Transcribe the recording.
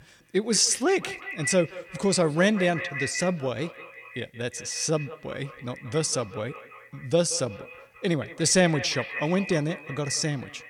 It was slick. And so, of course, I ran down to the subway. Yeah, that's a subway, not the subway. The subway. Anyway, the sandwich shop. I went down there, I got a sandwich.